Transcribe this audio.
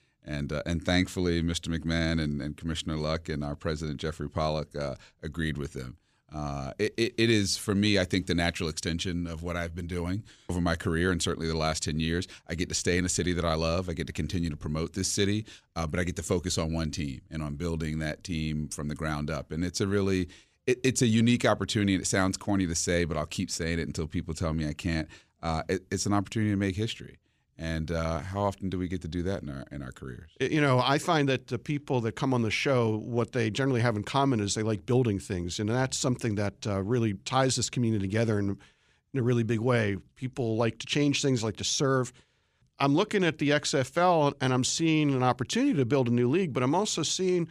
and uh, and thankfully, Mr. McMahon and, and Commissioner Luck and our President Jeffrey Pollock uh, agreed with them. Uh, it, it is for me, I think, the natural extension of what I've been doing over my career, and certainly the last ten years. I get to stay in a city that I love. I get to continue to promote this city, uh, but I get to focus on one team and on building that team from the ground up. And it's a really, it, it's a unique opportunity. And it sounds corny to say, but I'll keep saying it until people tell me I can't. Uh, it, it's an opportunity to make history, and uh, how often do we get to do that in our in our careers? You know, I find that the people that come on the show, what they generally have in common is they like building things, and that's something that uh, really ties this community together in, in a really big way. People like to change things, like to serve. I'm looking at the XFL, and I'm seeing an opportunity to build a new league, but I'm also seeing,